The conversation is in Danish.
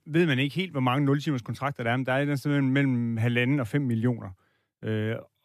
ved man ikke helt hvor mange 0 kontrakter der er, men der er den mellem halvanden og 5 millioner.